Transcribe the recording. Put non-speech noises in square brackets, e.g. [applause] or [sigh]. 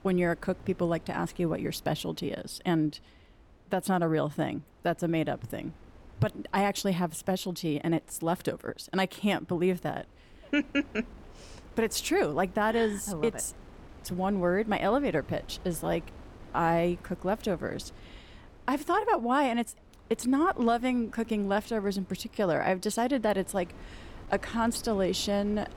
when you're a cook, people like to ask you what your specialty is, and that's not a real thing. That's a made up thing. But I actually have a specialty, and it's leftovers, and I can't believe that. [laughs] But it's true. Like that is it's it. it's one word. My elevator pitch is like I cook leftovers. I've thought about why and it's it's not loving cooking leftovers in particular. I've decided that it's like a constellation